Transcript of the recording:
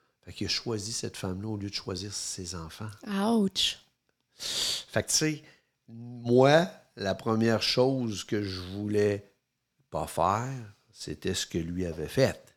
Fait qu'il a choisi cette femme-là au lieu de choisir ses enfants. Ouch! Fait que tu sais, moi, la première chose que je voulais pas faire.. C'était ce que lui avait fait.